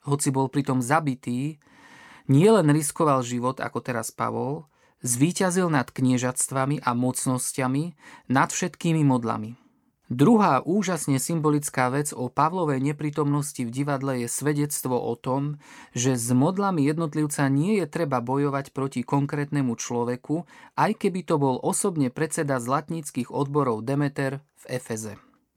hoci bol pritom zabitý, nielen riskoval život, ako teraz Pavol, zvíťazil nad kniežatstvami a mocnosťami, nad všetkými modlami. Druhá úžasne symbolická vec o Pavlovej neprítomnosti v divadle je svedectvo o tom, že s modlami jednotlivca nie je treba bojovať proti konkrétnemu človeku, aj keby to bol osobne predseda zlatníckých odborov Demeter v Efeze.